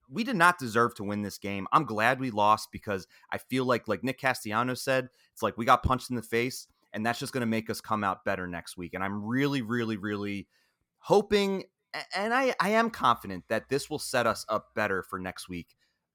we did not deserve to win this game. I'm glad we lost because I feel like, like Nick Castellano said, it's like we got punched in the face and that's just going to make us come out better next week. And I'm really, really, really hoping and I I am confident that this will set us up better for next week